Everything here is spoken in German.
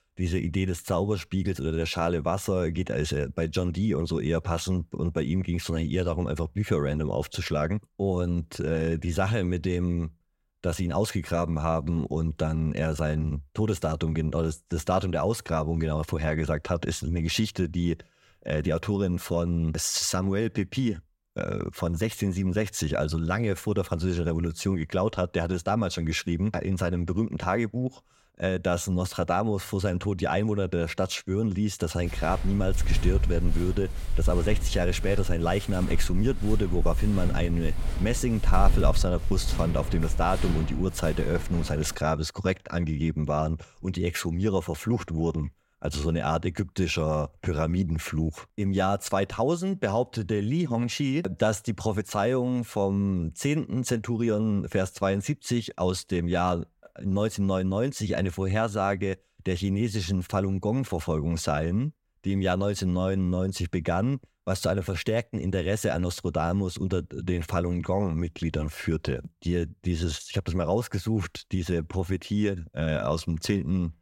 diese Idee des Zauberspiegels oder der Schale Wasser geht also bei John Dee und so eher passend. Und bei ihm ging es eher darum, einfach Bücher random aufzuschlagen. Und äh, die Sache mit dem, dass sie ihn ausgegraben haben und dann er sein Todesdatum, gen- oder das Datum der Ausgrabung genauer vorhergesagt hat, ist eine Geschichte, die äh, die Autorin von Samuel Pepi, von 1667, also lange vor der Französischen Revolution, geklaut hat, der hat es damals schon geschrieben, in seinem berühmten Tagebuch, dass Nostradamus vor seinem Tod die Einwohner der Stadt schwören ließ, dass sein Grab niemals gestört werden würde, dass aber 60 Jahre später sein Leichnam exhumiert wurde, woraufhin man eine Messingtafel auf seiner Brust fand, auf dem das Datum und die Uhrzeit der Öffnung seines Grabes korrekt angegeben waren und die Exhumierer verflucht wurden. Also so eine Art ägyptischer Pyramidenfluch. Im Jahr 2000 behauptete Li Hongzhi, dass die Prophezeiung vom 10. Zenturion Vers 72 aus dem Jahr 1999 eine Vorhersage der chinesischen Falun Gong-Verfolgung seien, die im Jahr 1999 begann, was zu einem verstärkten Interesse an Nostradamus unter den Falun Gong-Mitgliedern führte. Die, dieses, ich habe das mal rausgesucht, diese Prophetie äh, aus dem 10.